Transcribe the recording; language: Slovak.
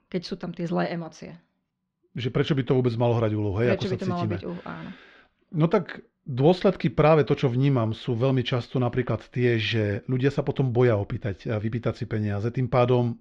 keď sú tam tie zlé emócie? Že prečo by to vôbec malo hrať úlohu? sa to cítime? Malo byť ulohu, áno. No tak dôsledky práve to, čo vnímam, sú veľmi často napríklad tie, že ľudia sa potom boja opýtať a vypýtať si peniaze. Tým pádom